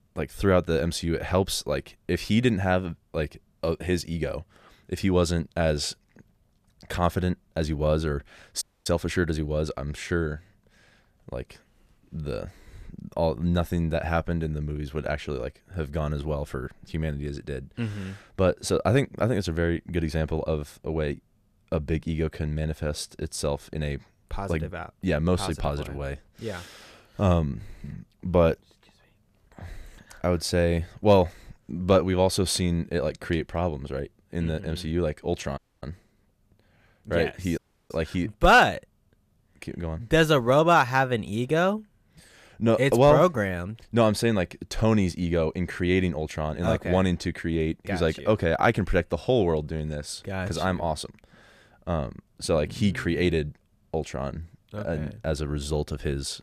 like throughout the MCU it helps like if he didn't have like a, his ego, if he wasn't as Confident as he was, or self-assured as he was, I'm sure, like, the all nothing that happened in the movies would actually like have gone as well for humanity as it did. Mm-hmm. But so I think I think it's a very good example of a way a big ego can manifest itself in a positive like, app. Yeah, mostly positive, positive way. way. Yeah. Um, but Excuse me. I would say, well, but we've also seen it like create problems, right, in mm-hmm. the MCU, like Ultron right yes. he like he but keep going does a robot have an ego no it's well, programmed no i'm saying like tony's ego in creating ultron and okay. like wanting to create Got he's you. like okay i can protect the whole world doing this because i'm awesome um so like mm-hmm. he created ultron okay. and as a result of his